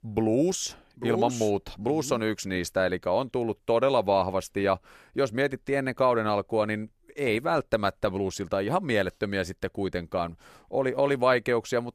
Blues, Blues. Ilman muuta. Blues on yksi niistä, eli on tullut todella vahvasti, ja jos mietittiin ennen kauden alkua, niin ei välttämättä Bluesilta ihan mielettömiä sitten kuitenkaan. Oli, oli vaikeuksia,